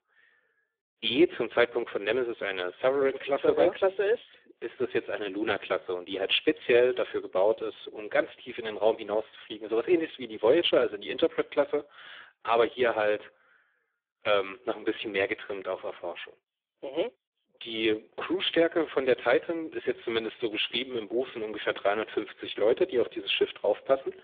E zum Zeitpunkt von Nemesis eine Sovereign-Klasse, Sovereign-Klasse war. klasse ist. Ist es jetzt eine Luna-Klasse und die hat speziell dafür gebaut, ist, um ganz tief in den Raum hinauszufliegen, so was Ähnliches wie die Voyager, also die interpret klasse aber hier halt ähm, noch ein bisschen mehr getrimmt auf Erforschung. Mhm. Die Crewstärke von der Titan ist jetzt zumindest so beschrieben im Buch sind ungefähr 350 Leute, die auf dieses Schiff draufpassen.